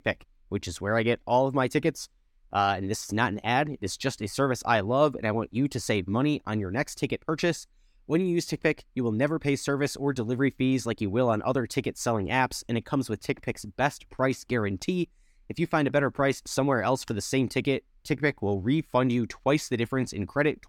which is where I get all of my tickets. Uh, and this is not an ad, it's just a service I love. And I want you to save money on your next ticket purchase. When you use TickPick, you will never pay service or delivery fees like you will on other ticket selling apps. And it comes with TickPick's best price guarantee. If you find a better price somewhere else for the same ticket, TickPick will refund you twice the difference in credit